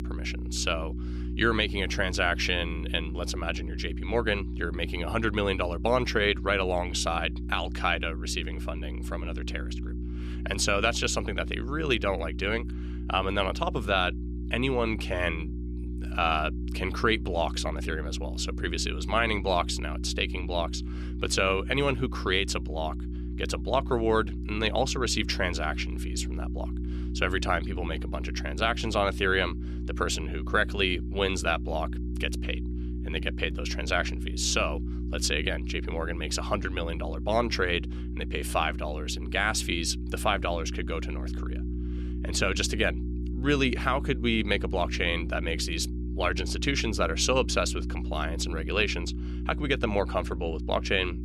permission. so you're making a transaction and let's imagine you're j.p. morgan, you're making a $100 million bond trade right alongside al-qaeda receiving funding from another terrorist group. and so that's just something that they really don't like doing. Um, and then on top of that, anyone can. Uh, can create blocks on ethereum as well so previously it was mining blocks now it's staking blocks but so anyone who creates a block gets a block reward and they also receive transaction fees from that block so every time people make a bunch of transactions on ethereum the person who correctly wins that block gets paid and they get paid those transaction fees so let's say again j.p morgan makes a $100 million bond trade and they pay $5 in gas fees the $5 could go to north korea and so just again Really, how could we make a blockchain that makes these? Large institutions that are so obsessed with compliance and regulations, how can we get them more comfortable with blockchain?